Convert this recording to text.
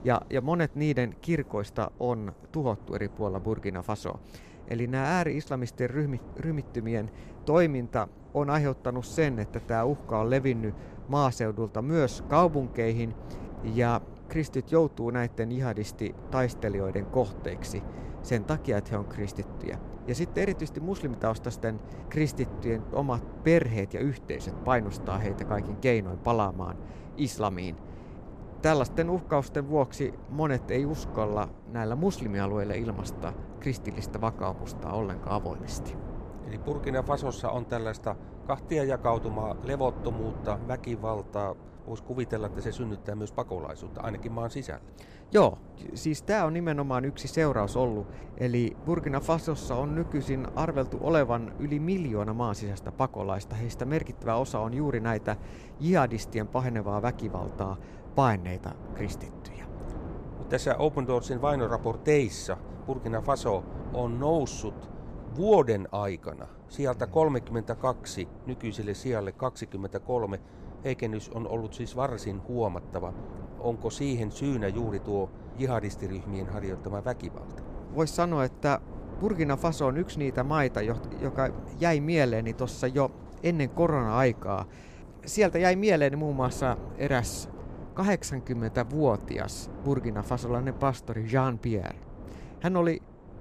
ja, ja monet niiden kirkoista on tuhottu eri puolilla Burkina Fasoa. Eli nämä ääri-islamisten ryhmittymien toiminta on aiheuttanut sen, että tämä uhka on levinnyt maaseudulta myös kaupunkeihin ja kristit joutuu näiden ihadisti taistelijoiden kohteeksi sen takia, että he on kristittyjä. Ja sitten erityisesti muslimitaustasten kristittyjen omat perheet ja yhteisöt painostaa heitä kaikin keinoin palaamaan islamiin. Tällaisten uhkausten vuoksi monet ei uskalla näillä muslimialueilla ilmaista kristillistä vakaumusta ollenkaan avoimesti. Eli Burkina Fasossa on tällaista kahtia jakautumaa, levottomuutta, väkivaltaa. Voisi kuvitella, että se synnyttää myös pakolaisuutta, ainakin maan sisällä. Joo, siis tämä on nimenomaan yksi seuraus ollut. Eli Burkina Fasossa on nykyisin arveltu olevan yli miljoona maan sisäistä pakolaista. Heistä merkittävä osa on juuri näitä jihadistien pahenevaa väkivaltaa paineita kristittyjä. Nyt tässä Open Doorsin vainoraporteissa Burkina Faso on noussut vuoden aikana, sieltä 32, nykyiselle sijalle 23, heikennys on ollut siis varsin huomattava. Onko siihen syynä juuri tuo jihadistiryhmien harjoittama väkivalta? Voisi sanoa, että Burkina Faso on yksi niitä maita, jo, joka jäi mieleeni tuossa jo ennen korona-aikaa. Sieltä jäi mieleen muun muassa eräs 80-vuotias Burkina pastori Jean-Pierre. Hän oli